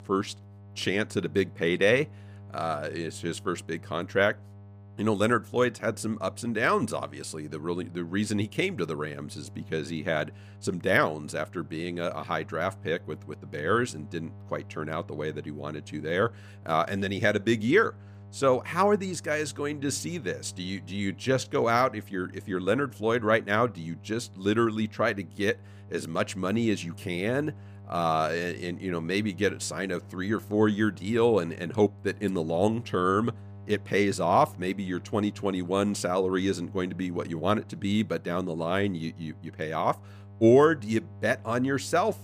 first chance at a big payday, uh, it's his first big contract. You know Leonard Floyd's had some ups and downs. Obviously, the really the reason he came to the Rams is because he had some downs after being a, a high draft pick with, with the Bears and didn't quite turn out the way that he wanted to there. Uh, and then he had a big year. So how are these guys going to see this? Do you do you just go out if you're if you're Leonard Floyd right now? Do you just literally try to get as much money as you can, uh, and, and you know maybe get a sign of three or four year deal and and hope that in the long term it pays off. Maybe your 2021 salary isn't going to be what you want it to be, but down the line you, you you pay off. Or do you bet on yourself